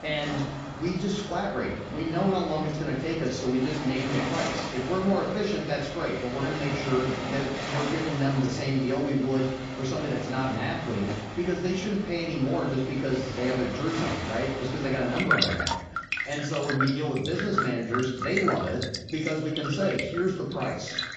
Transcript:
And we just flat rate it. We know how long it's going to take us. So we just name the price. If we're more efficient, that's great. But we're going to make sure that we're giving them the same deal we would for somebody that's not an athlete because they shouldn't pay any more just because they have a jersey, right? Just because they got a number on their back. And so when we deal with business managers, they love it because we can say, here's the price.